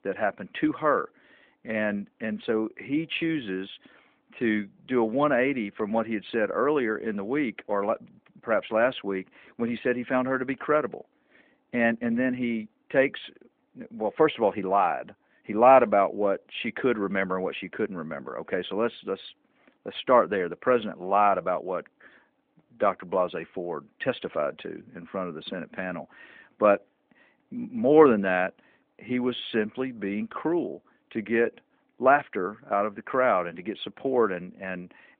that happened to her and and so he chooses to do a 180 from what he had said earlier in the week or le- perhaps last week when he said he found her to be credible. And and then he takes well first of all he lied. He lied about what she could remember and what she couldn't remember, okay? So let's let's let's start there. The president lied about what Dr. Blasey Ford testified to in front of the Senate panel. But more than that, he was simply being cruel to get Laughter out of the crowd and to get support and, and